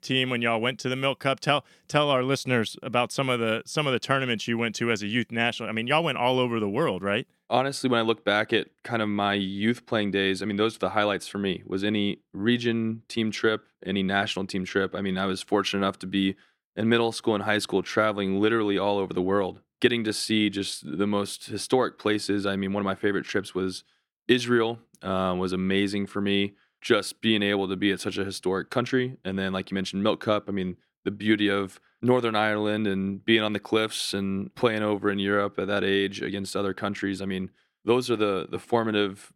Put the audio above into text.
team when y'all went to the milk cup tell, tell our listeners about some of the some of the tournaments you went to as a youth national i mean y'all went all over the world right honestly when i look back at kind of my youth playing days i mean those are the highlights for me was any region team trip any national team trip i mean i was fortunate enough to be in middle school and high school traveling literally all over the world Getting to see just the most historic places. I mean, one of my favorite trips was Israel uh, was amazing for me. Just being able to be at such a historic country. And then, like you mentioned, Milk Cup, I mean, the beauty of Northern Ireland and being on the cliffs and playing over in Europe at that age against other countries. I mean, those are the the formative